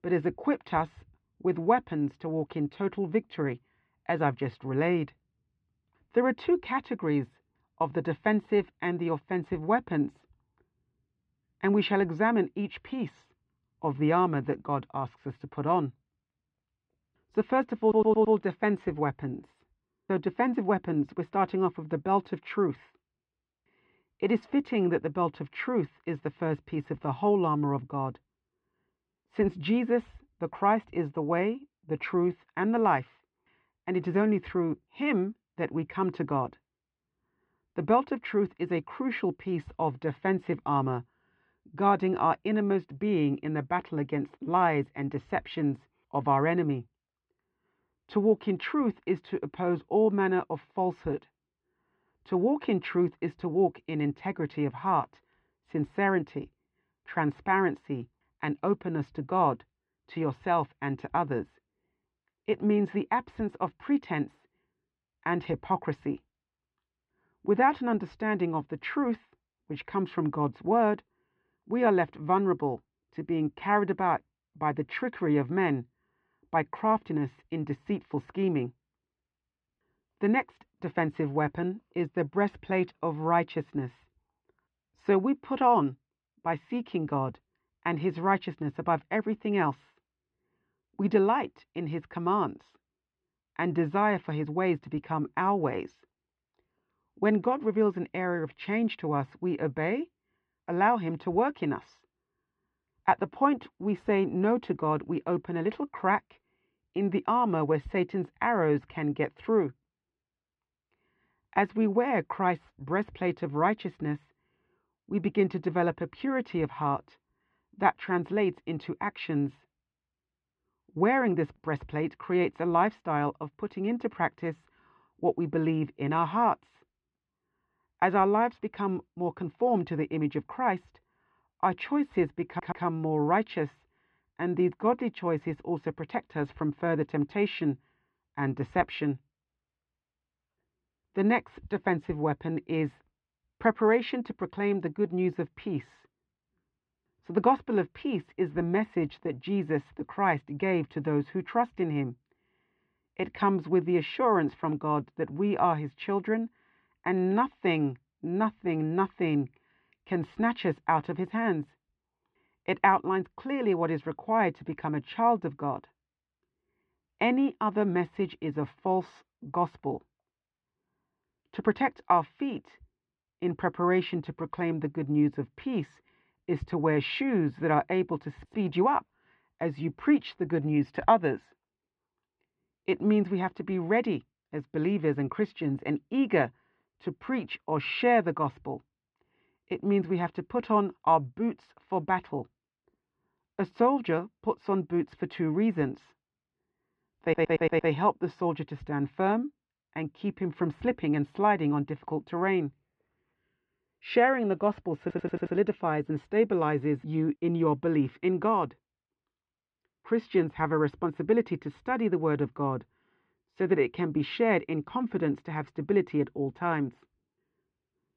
but has equipped us with weapons to walk in total victory, as I've just relayed. There are two categories of the defensive and the offensive weapons, and we shall examine each piece of the armor that God asks us to put on. So, first of all, defensive weapons. So, defensive weapons, we're starting off with the belt of truth. It is fitting that the belt of truth is the first piece of the whole armour of God. Since Jesus, the Christ, is the way, the truth, and the life, and it is only through him that we come to God. The belt of truth is a crucial piece of defensive armour, guarding our innermost being in the battle against lies and deceptions of our enemy. To walk in truth is to oppose all manner of falsehood. To walk in truth is to walk in integrity of heart, sincerity, transparency and openness to God, to yourself and to others. It means the absence of pretense and hypocrisy. Without an understanding of the truth, which comes from God's word, we are left vulnerable to being carried about by the trickery of men, by craftiness in deceitful scheming. The next defensive weapon is the breastplate of righteousness. So we put on by seeking God and his righteousness above everything else. We delight in his commands and desire for his ways to become our ways. When God reveals an area of change to us, we obey, allow him to work in us. At the point we say no to God, we open a little crack in the armor where Satan's arrows can get through. As we wear Christ's breastplate of righteousness, we begin to develop a purity of heart that translates into actions. Wearing this breastplate creates a lifestyle of putting into practice what we believe in our hearts. As our lives become more conformed to the image of Christ, our choices become more righteous, and these godly choices also protect us from further temptation and deception. The next defensive weapon is preparation to proclaim the good news of peace. So, the gospel of peace is the message that Jesus the Christ gave to those who trust in him. It comes with the assurance from God that we are his children and nothing, nothing, nothing can snatch us out of his hands. It outlines clearly what is required to become a child of God. Any other message is a false gospel. To protect our feet in preparation to proclaim the good news of peace is to wear shoes that are able to speed you up as you preach the good news to others. It means we have to be ready as believers and Christians and eager to preach or share the gospel. It means we have to put on our boots for battle. A soldier puts on boots for two reasons they help the soldier to stand firm and keep him from slipping and sliding on difficult terrain sharing the gospel solidifies and stabilizes you in your belief in god christians have a responsibility to study the word of god so that it can be shared in confidence to have stability at all times.